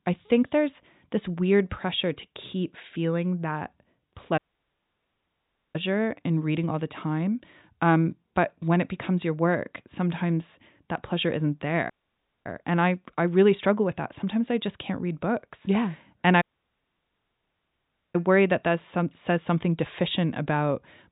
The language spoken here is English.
I think there's, this weird pressure to keep feeling that pleasure in reading all the time um, but when it becomes your work sometimes that pleasure isn't there and I, I really struggle with that sometimes i just can't read books yeah, and i worry that that some, says something deficient about